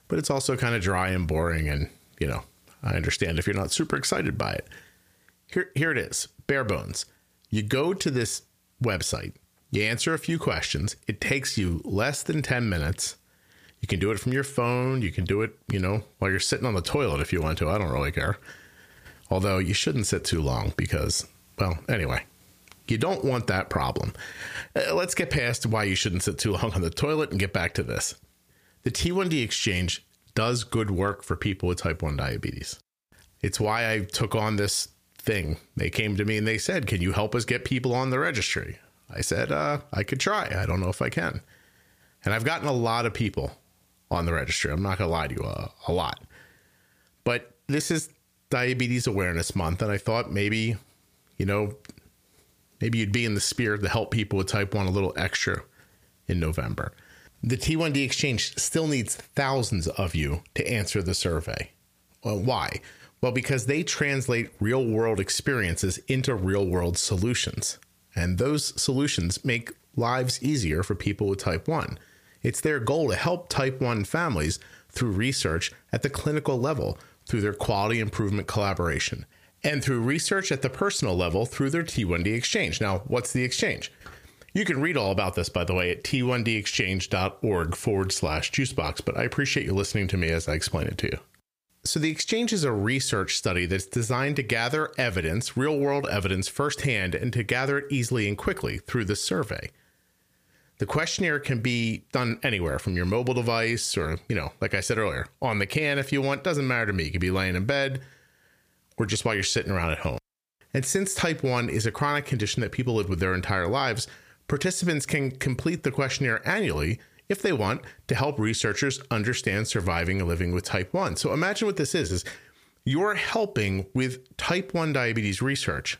but it's also kind of dry and boring. And, you know, I understand if you're not super excited by it. Here, here it is, bare bones. You go to this website, you answer a few questions, it takes you less than 10 minutes. You can do it from your phone, you can do it, you know, while you're sitting on the toilet if you want to. I don't really care. Although you shouldn't sit too long because, well, anyway, you don't want that problem. Let's get past why you shouldn't sit too long on the toilet and get back to this. The T1D exchange does good work for people with type 1 diabetes. It's why I took on this thing. They came to me and they said, Can you help us get people on the registry? I said, uh, I could try. I don't know if I can. And I've gotten a lot of people on the registry. I'm not going to lie to you, uh, a lot. But this is. Diabetes Awareness Month, and I thought maybe, you know, maybe you'd be in the spirit to help people with type 1 a little extra in November. The T1D Exchange still needs thousands of you to answer the survey. Well, why? Well, because they translate real world experiences into real world solutions, and those solutions make lives easier for people with type 1. It's their goal to help type 1 families through research at the clinical level. Through their quality improvement collaboration and through research at the personal level through their T1D exchange. Now, what's the exchange? You can read all about this, by the way, at t1dexchange.org forward slash juicebox. But I appreciate you listening to me as I explain it to you. So, the exchange is a research study that's designed to gather evidence, real world evidence, firsthand and to gather it easily and quickly through the survey. The questionnaire can be done anywhere from your mobile device or you know, like I said earlier, on the can, if you want, doesn't matter to me, you could be laying in bed or just while you're sitting around at home. And since type 1 is a chronic condition that people live with their entire lives, participants can complete the questionnaire annually, if they want, to help researchers understand surviving and living with type 1. So imagine what this is is you're helping with type 1 diabetes research